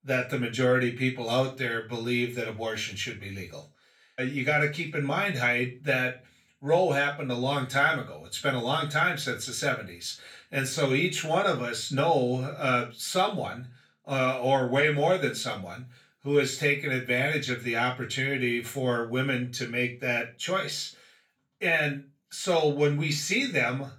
that the majority of people out there believe that abortion should be legal. You got to keep in mind, Hyde, that Roe happened a long time ago. It's been a long time since the '70s, and so each one of us know uh, someone, uh, or way more than someone. Who has taken advantage of the opportunity for women to make that choice? And so, when we see them,